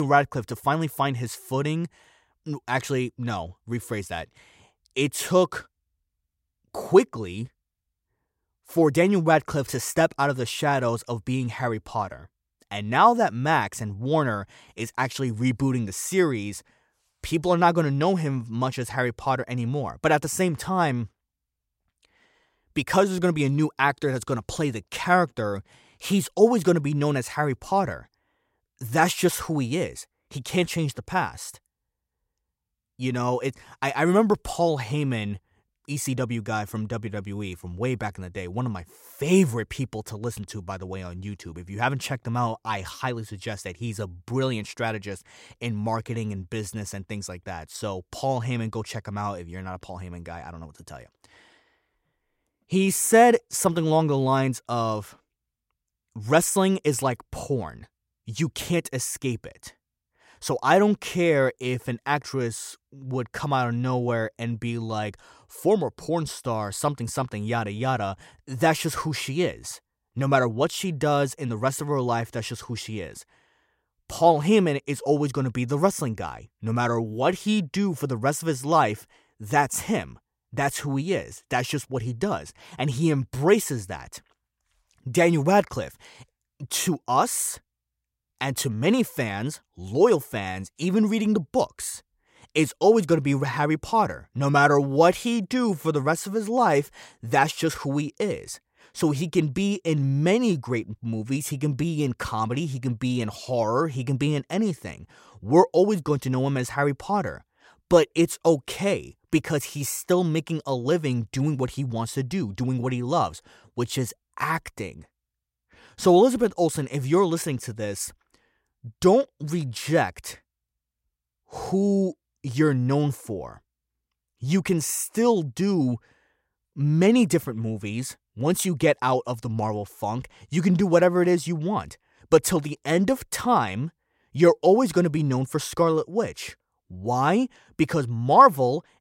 Radcliffe to finally find his footing. Actually, no, rephrase that. It took quickly for Daniel Radcliffe to step out of the shadows of being Harry Potter. And now that Max and Warner is actually rebooting the series, People are not going to know him much as Harry Potter anymore. But at the same time, because there's going to be a new actor that's going to play the character, he's always going to be known as Harry Potter. That's just who he is. He can't change the past. You know, it, I, I remember Paul Heyman. ECW guy from WWE from way back in the day, one of my favorite people to listen to, by the way, on YouTube. If you haven't checked him out, I highly suggest that he's a brilliant strategist in marketing and business and things like that. So, Paul Heyman, go check him out. If you're not a Paul Heyman guy, I don't know what to tell you. He said something along the lines of, Wrestling is like porn, you can't escape it. So I don't care if an actress would come out of nowhere and be like former porn star, something, something, yada yada. That's just who she is. No matter what she does in the rest of her life, that's just who she is. Paul Heyman is always going to be the wrestling guy. No matter what he do for the rest of his life, that's him. That's who he is. That's just what he does, and he embraces that. Daniel Radcliffe, to us and to many fans, loyal fans even reading the books. It's always going to be Harry Potter. No matter what he do for the rest of his life, that's just who he is. So he can be in many great movies, he can be in comedy, he can be in horror, he can be in anything. We're always going to know him as Harry Potter. But it's okay because he's still making a living doing what he wants to do, doing what he loves, which is acting. So Elizabeth Olsen, if you're listening to this, don't reject who you're known for. You can still do many different movies once you get out of the Marvel funk. You can do whatever it is you want. But till the end of time, you're always going to be known for Scarlet Witch. Why? Because Marvel